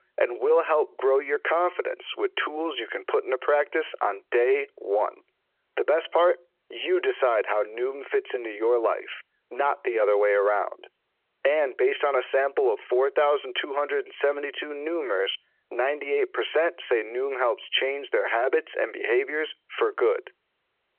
and will help grow your confidence with tools you can put into practice on day one. The best part you decide how Noom fits into your life, not the other way around. And based on a sample of 4,272 Noomers, 98% say Noom helps change their habits and behaviors for good.